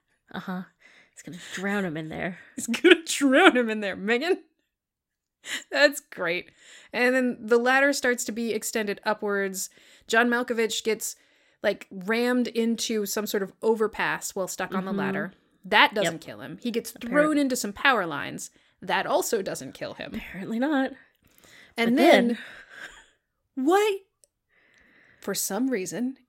It's gonna drown him in there It's gonna drown him in there megan that's great and then the ladder starts to be extended upwards john malkovich gets like rammed into some sort of overpass while stuck mm-hmm. on the ladder that doesn't yep. kill him he gets Apparently. thrown into some power lines that also doesn't kill him apparently not and then, then what for some reason